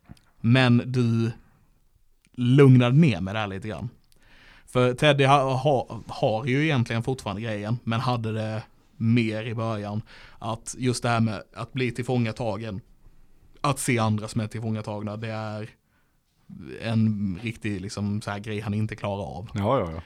Men du lugnade ner mig där lite grann. För Teddy ha, ha, har ju egentligen fortfarande grejen, men hade det mer i början. Att just det här med att bli tillfångatagen, att se andra som är tillfångatagna, det är en riktig liksom så här grej han inte klarar av. Ja, ja, ja.